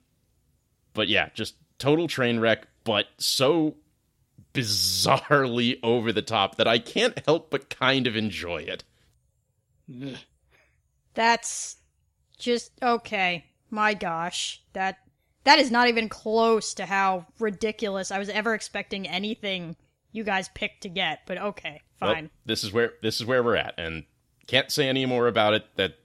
But yeah, just total train wreck. But so bizarrely over the top that I can't help but kind of enjoy it. Ugh. That's just okay. My gosh, that that is not even close to how ridiculous i was ever expecting anything you guys picked to get but okay fine. Well, this is where this is where we're at and can't say any more about it that